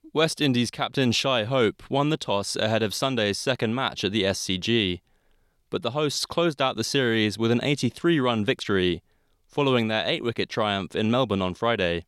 West Indies captain Shy Hope won the toss ahead of Sunday's second match at the SCG, but the hosts closed out the series with an 83-run victory, following their eight-wicket triumph in Melbourne on Friday.